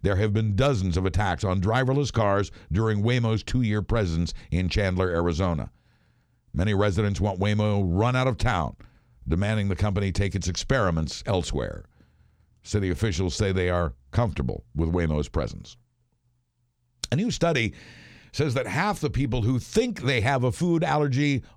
There have been dozens of attacks on driverless cars during Waymo's two year presence in Chandler, Arizona. Many residents want Waymo run out of town. Demanding the company take its experiments elsewhere. City officials say they are comfortable with Waymo's presence. A new study says that half the people who think they have a food allergy